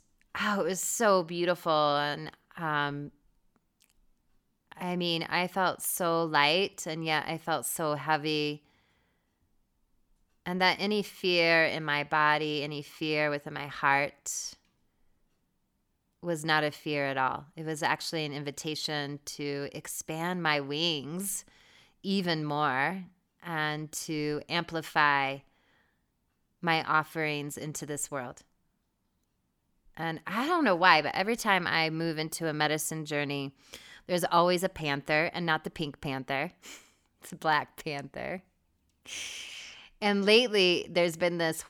oh, it was so beautiful and um I mean, I felt so light and yet I felt so heavy. And that any fear in my body, any fear within my heart, was not a fear at all. It was actually an invitation to expand my wings even more and to amplify my offerings into this world. And I don't know why, but every time I move into a medicine journey, there's always a panther and not the pink panther. It's a black panther. And lately, there's been this